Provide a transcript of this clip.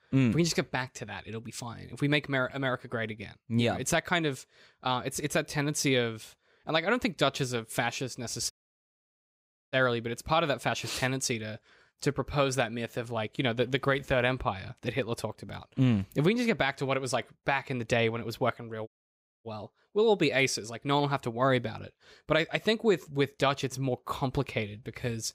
Mm. If we can just get back to that. It'll be fine. If we make Mer- America great again. Yeah. You know, it's that kind of uh, it's it's that tendency of and like I don't think Dutch is a fascist necessarily, but it's part of that fascist tendency to to propose that myth of like, you know, the, the great third empire that Hitler talked about. Mm. If we can just get back to what it was like back in the day when it was working real well, we'll all be aces. Like no one'll have to worry about it. But I, I think with, with Dutch it's more complicated because